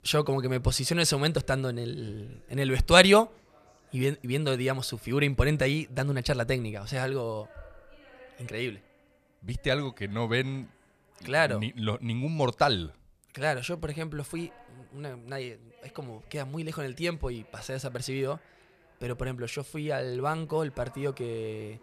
Yo, como que me posiciono en ese momento estando en el, en el vestuario y, vi, y viendo, digamos, su figura imponente ahí dando una charla técnica. O sea, es algo increíble. ¿Viste algo que no ven claro. ni, lo, ningún mortal? Claro, yo, por ejemplo, fui. Una, nadie, es como queda muy lejos en el tiempo y pasé desapercibido. Pero, por ejemplo, yo fui al banco el partido que